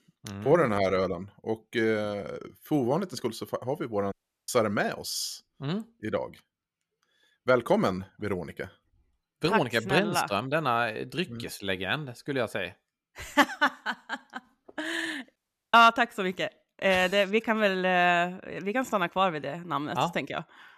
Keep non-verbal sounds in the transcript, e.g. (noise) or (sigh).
mm. på den här ölen. Och för en skull så har vi vår tipsare med oss mm. idag. Välkommen, Veronica. Veronica Brännström, denna dryckeslegend skulle jag säga. (laughs) ja, tack så mycket. Eh, det, vi, kan väl, eh, vi kan stanna kvar vid det namnet, ja, tänker jag.